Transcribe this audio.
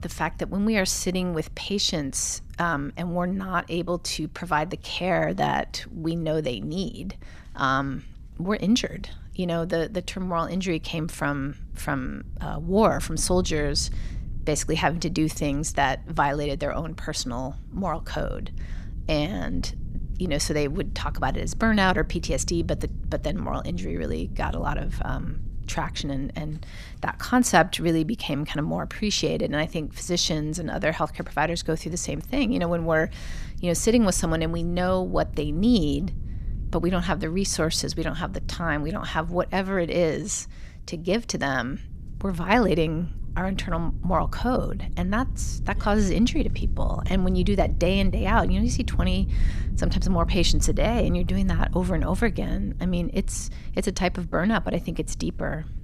the fact that when we are sitting with patients um, and we're not able to provide the care that we know they need, um, we're injured. You know the the term moral injury came from from uh, war, from soldiers basically having to do things that violated their own personal moral code, and you know so they would talk about it as burnout or PTSD. But the but then moral injury really got a lot of um, traction and, and that concept really became kind of more appreciated. And I think physicians and other healthcare providers go through the same thing. You know, when we're, you know, sitting with someone and we know what they need, but we don't have the resources, we don't have the time, we don't have whatever it is to give to them, we're violating our internal moral code and that's that causes injury to people. And when you do that day in, day out, you know, you see twenty sometimes more patients a day and you're doing that over and over again. I mean it's it's a type of burnout, but I think it's deeper.